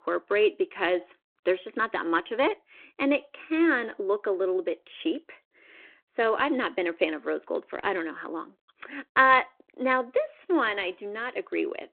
because. There's just not that much of it, and it can look a little bit cheap. So, I've not been a fan of rose gold for I don't know how long. Uh, now, this one I do not agree